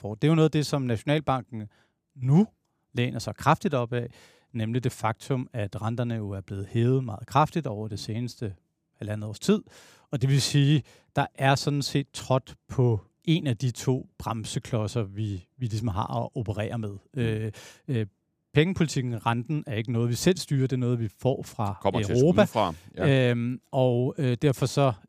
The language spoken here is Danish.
Det er jo noget af det, som Nationalbanken nu læner sig kraftigt op af, nemlig det faktum, at renterne jo er blevet hævet meget kraftigt over det seneste halvandet års tid. Og det vil sige, at der er sådan set trådt på en af de to bremseklodser, vi, vi ligesom har at operere med. Mm. Øh, øh pengepolitikken, renten, er ikke noget, vi selv styrer, det er noget, vi får fra Kommer Europa. Fra. Ja. Øhm, og øh, derfor så